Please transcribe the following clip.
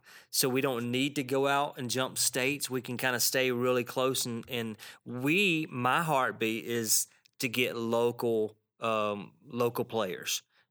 so we don't need to go out and jump states we can kind of stay really close and, and we my heartbeat is to get local um, local players